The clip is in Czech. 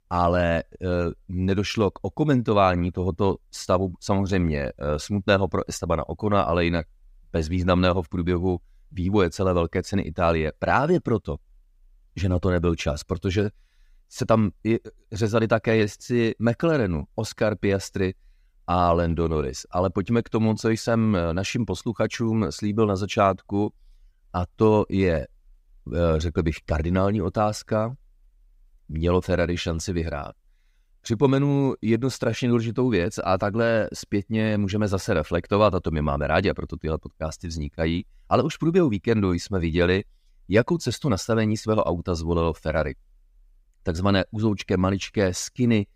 Ale e, nedošlo k okomentování tohoto stavu samozřejmě, e, smutného pro Estabana Okona, ale jinak bezvýznamného v průběhu vývoje celé Velké ceny Itálie. Právě proto, že na to nebyl čas, protože se tam je, řezali také jezdci McLarenu, Oscar Piastri a Lando Norris. Ale pojďme k tomu, co jsem našim posluchačům slíbil na začátku, a to je, e, řekl bych, kardinální otázka mělo Ferrari šanci vyhrát. Připomenu jednu strašně důležitou věc a takhle zpětně můžeme zase reflektovat, a to my máme rádi a proto tyhle podcasty vznikají, ale už v průběhu víkendu jsme viděli, jakou cestu nastavení svého auta zvolilo Ferrari. Takzvané uzoučké maličké skiny,